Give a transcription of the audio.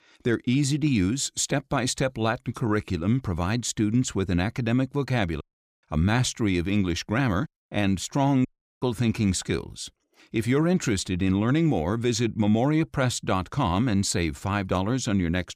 Their easy-to-use step-by-step Latin curriculum provides students with an academic vocabulary, a mastery of English grammar, and strong critical thinking skills. If you're interested in learning more, visit memoriapress.com and save $5 on your